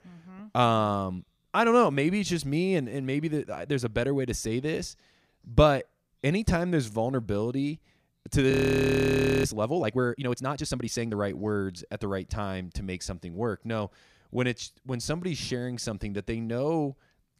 mm-hmm. Um i don't know maybe it's just me and, and maybe the, there's a better way to say this but anytime there's vulnerability to this level like where you know it's not just somebody saying the right words at the right time to make something work no when it's when somebody's sharing something that they know